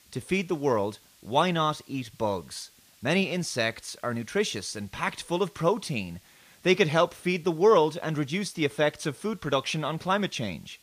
To feed the world, why not eat bugs? Many insects are nutritious and packed full of protein. They could help feed the world and reduce the effects of food production on climate change.